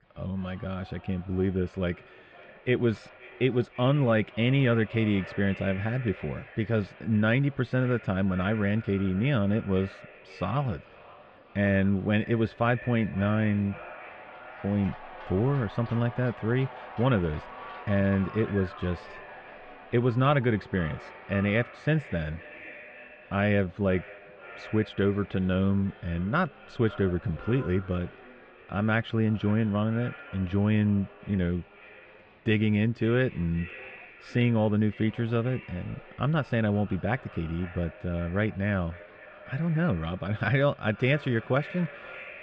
oh my gosh i can't believe this like it was it was unlike any other KDE experience I've had before because 90% of the time when I ran KDE Neon, it was solid. And when it was 5.9.4 or something like that, three, one of those. And it was just, it was not a good experience. And after, since then, I have like switched over to GNOME and not switched over completely, but I'm actually enjoying running it, enjoying, you know. Digging into it and seeing all the new features of it. And I'm not saying I won't be back to KD, but uh right now, I don't know, Rob. I, I don't, i to answer your question,